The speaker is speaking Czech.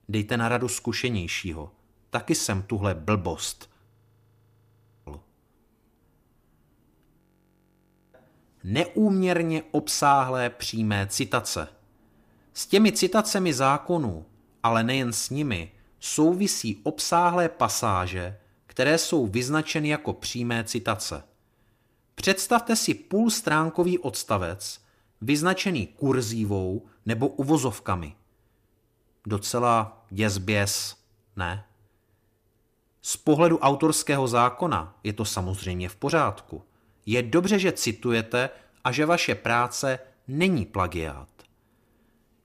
Dejte na radu zkušenějšího. Taky jsem tuhle blbost, udělal. neúměrně obsáhlé přímé citace. S těmi citacemi zákonů, ale nejen s nimi, souvisí obsáhlé pasáže, které jsou vyznačeny jako přímé citace. Představte si půlstránkový odstavec, vyznačený kurzívou nebo uvozovkami. Docela jezběs, ne? Z pohledu autorského zákona je to samozřejmě v pořádku. Je dobře, že citujete a že vaše práce není plagiát.